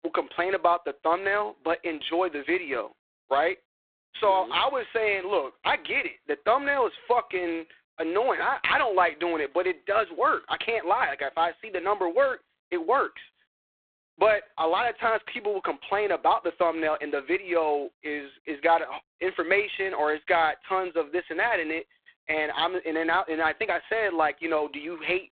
will complain about the thumbnail but enjoy the video, right? So mm-hmm. I was saying, look, I get it. The thumbnail is fucking annoying I, I don't like doing it but it does work I can't lie like if I see the number work it works but a lot of times people will complain about the thumbnail and the video is is got information or it's got tons of this and that in it and I'm in and out and I think I said like you know do you hate